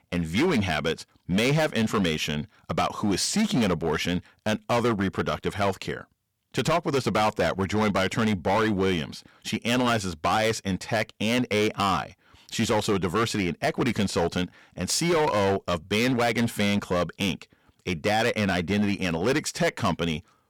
and viewing habits may have information about who is seeking an abortion and other reproductive health care. To talk with us about that, we're joined by attorney Bari Williams. She analyzes bias in tech and AI. She's also a diversity and equity consultant and COO of Bandwagon Fan Club, Inc., a data and identity analytics tech company